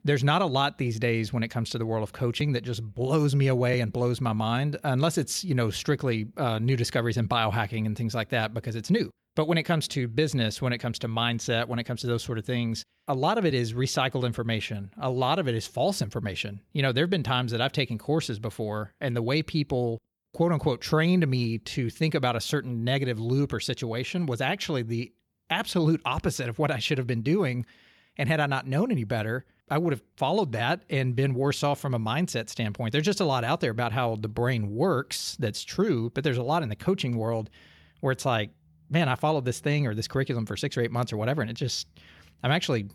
There's not a lot these days when it comes to the world of coaching that just blows me away and blows my mind, unless it's, you know, strictly uh, new discoveries and biohacking and things like that, because it's new. But when it comes to business, when it comes to mindset, when it comes to those sort of things, a lot of it is recycled information. A lot of it is false information. You know, there have been times that I've taken courses before, and the way people, quote unquote, trained me to think about a certain negative loop or situation was actually the absolute opposite of what I should have been doing. And had I not known any better, I would have followed that and been worse off from a mindset standpoint. There's just a lot out there about how the brain works that's true, but there's a lot in the coaching world where it's like, Man, I followed this thing or this curriculum for six or eight months or whatever, and it just, I'm actually